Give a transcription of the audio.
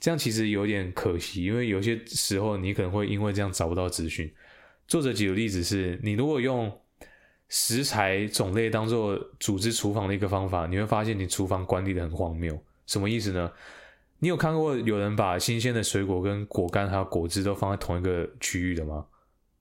样其实有点可惜，因为有些时候你可能会因为这样找不到资讯。作者举的例子是，你如果用食材种类当做组织厨房的一个方法，你会发现你厨房管理的很荒谬。什么意思呢？你有看过有人把新鲜的水果、跟果干还有果汁都放在同一个区域的吗？